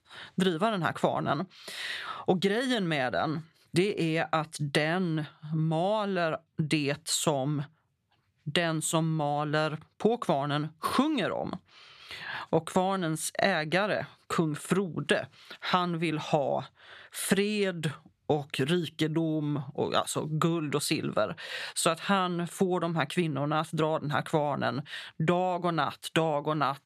driva den här kvarnen. Och grejen med den, det är att den maler det som den som maler på kvarnen sjunger om. Och kvarnens ägare, kung Frode, han vill ha fred och rikedom och alltså guld och silver. Så att han får de här kvinnorna att dra den här kvarnen dag och natt, dag och natt